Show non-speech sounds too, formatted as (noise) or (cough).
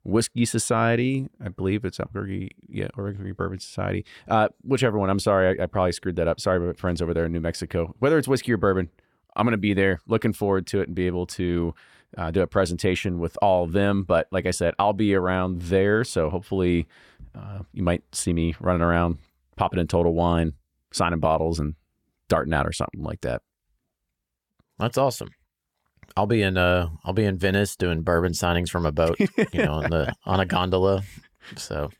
Whiskey Society. I believe it's Albuquerque, yeah, Albuquerque Bourbon Society. Uh, whichever one, I'm sorry, I, I probably screwed that up. Sorry about my friends over there in New Mexico. Whether it's whiskey or bourbon, I'm going to be there, looking forward to it and be able to uh, do a presentation with all of them. But like I said, I'll be around there. So hopefully uh, you might see me running around, popping in Total Wine, signing bottles and darting out or something like that. That's awesome. I'll be in uh, I'll be in Venice doing bourbon signings from a boat, you know, (laughs) on the on a gondola. So,